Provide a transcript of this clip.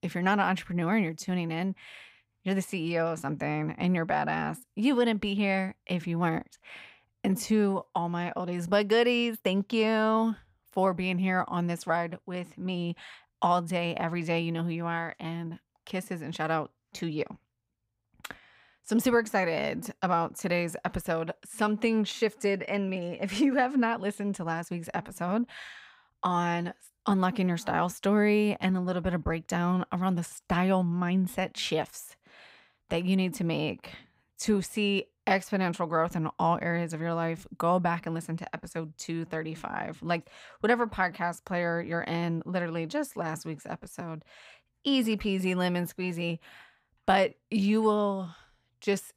If you're not an entrepreneur and you're tuning in, you're the CEO of something and you're badass. You wouldn't be here if you weren't. And to all my oldies but goodies, thank you for being here on this ride with me all day, every day. You know who you are. And kisses and shout out to you. So, I'm super excited about today's episode. Something shifted in me. If you have not listened to last week's episode on unlocking your style story and a little bit of breakdown around the style mindset shifts that you need to make to see exponential growth in all areas of your life, go back and listen to episode 235. Like, whatever podcast player you're in, literally just last week's episode, easy peasy, lemon squeezy, but you will. Just